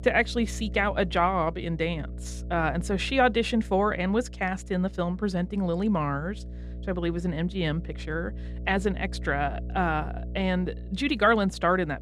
to actually seek out a job in dance. Uh, and so she auditioned for and was cast in the film presenting Lily Mars. Which I believe was an MGM picture, as an extra. Uh, and Judy Garland starred in that